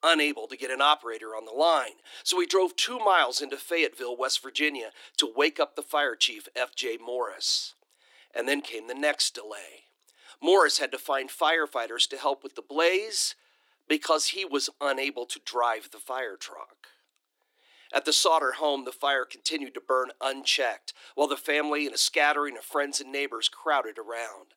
unable to get an operator on the line, so he drove two miles into Fayetteville, West Virginia, to wake up the fire chief, F.J. Morris. And then came the next delay. Morris had to find firefighters to help with the blaze because he was unable to drive the fire truck. At the solder home, the fire continued to burn unchecked while the family and a scattering of friends and neighbors crowded around.